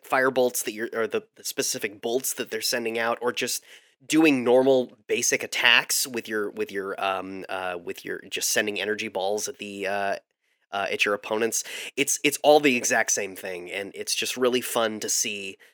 firebolts that you're or the, the specific bolts that they're sending out, or just doing normal basic attacks with your with your um uh with your just sending energy balls at the uh, uh at your opponents it's it's all the exact same thing and it's just really fun to see